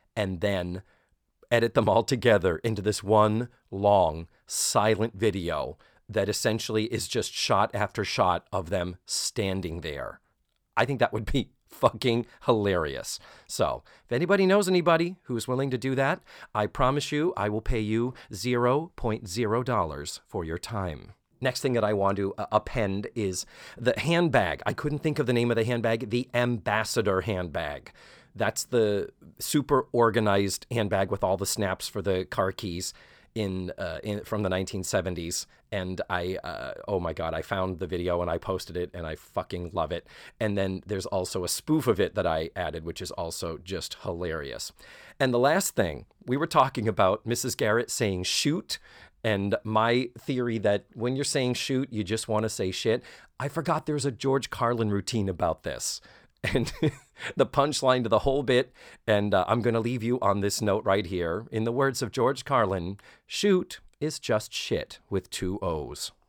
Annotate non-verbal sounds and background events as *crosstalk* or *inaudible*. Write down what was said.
and then edit them all together into this one long, silent video that essentially is just shot after shot of them standing there. I think that would be. Fucking hilarious. So, if anybody knows anybody who's willing to do that, I promise you I will pay you $0.0, $0 for your time. Next thing that I want to uh, append is the handbag. I couldn't think of the name of the handbag. The Ambassador Handbag. That's the super organized handbag with all the snaps for the car keys. In, uh, in from the 1970s and i uh, oh my god i found the video and i posted it and i fucking love it and then there's also a spoof of it that i added which is also just hilarious and the last thing we were talking about mrs garrett saying shoot and my theory that when you're saying shoot you just want to say shit i forgot there's a george carlin routine about this and *laughs* the punchline to the whole bit. And uh, I'm going to leave you on this note right here. In the words of George Carlin, shoot is just shit with two O's.